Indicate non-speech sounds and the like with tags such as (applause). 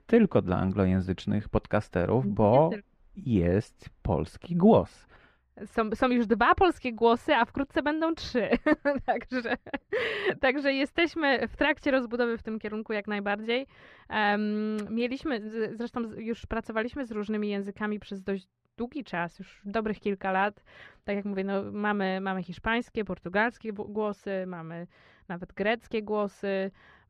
tylko dla anglojęzycznych podcasterów, bo jest polski głos. Są, są już dwa polskie głosy, a wkrótce będą trzy. (głosy) także, (głosy) także jesteśmy w trakcie rozbudowy w tym kierunku, jak najbardziej. Um, mieliśmy, zresztą już pracowaliśmy z różnymi językami przez dość długi czas, już dobrych kilka lat. Tak jak mówię, no, mamy, mamy hiszpańskie, portugalskie w- głosy, mamy nawet greckie głosy,